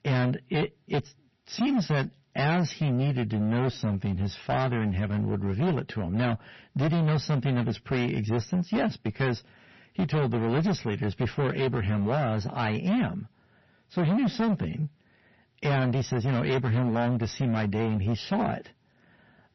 And it it seems that as he needed to know something, his father in heaven would reveal it to him. Now, did he know something of his pre-existence? Yes, because he told the religious leaders before Abraham was, I am. So he knew something. And he says, you know, Abraham longed to see my day and he saw it.